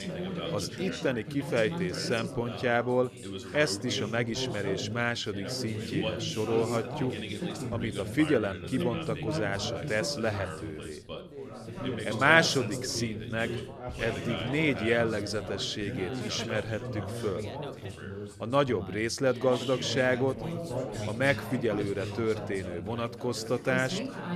Az itteni kifejtés szempontjából ezt is a megismerés második szintjéhez sorolhatjuk, amit a figyelem kibontakozása tesz lehetővé. E második szintnek eddig négy jellegzetességét ismerhettük föl. A nagyobb részletgazdagságot, a megfigyelőre történő vonatkoztatást,